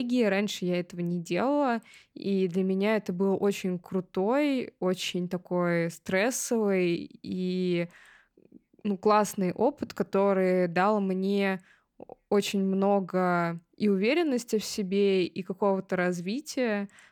Раньше я этого не делала. И для меня это был очень крутой, очень такой стрессовый и ну, классный опыт, который дал мне очень много и уверенности в себе, и какого-то развития.